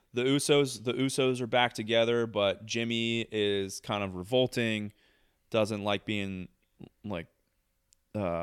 I, the Usos the Usos are back together, but Jimmy is kind of revolting, doesn't like being like uh